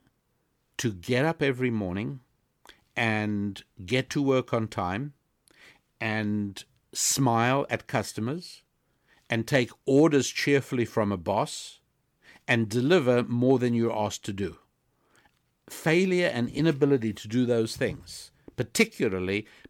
to get up every morning and get to work on time and smile at customers and take orders cheerfully from a boss. And deliver more than you're asked to do. Failure and inability to do those things, particularly